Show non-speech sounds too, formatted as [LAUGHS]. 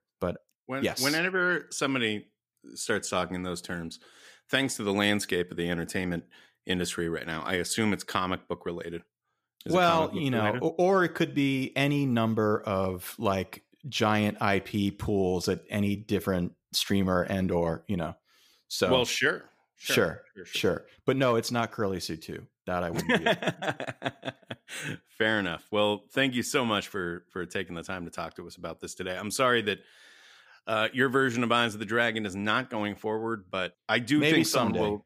When, yes. whenever somebody starts talking in those terms thanks to the landscape of the entertainment industry right now i assume it's comic book related Is well book you know related? or it could be any number of like giant ip pools at any different streamer and or you know So well sure sure sure, sure, sure, sure. sure. but no it's not curly suit too that i wouldn't be [LAUGHS] fair enough well thank you so much for for taking the time to talk to us about this today i'm sorry that uh, your version of *Binds of the dragon is not going forward but i do Maybe think someday someone will,